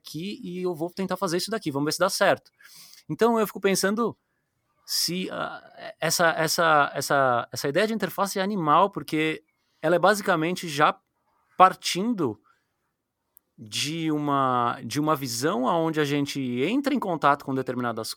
e eu vou tentar fazer isso daqui. Vamos ver se dá certo. Então eu fico pensando se uh, essa, essa essa essa ideia de interface é animal, porque ela é basicamente já partindo de uma de uma visão aonde a gente entra em contato com determinadas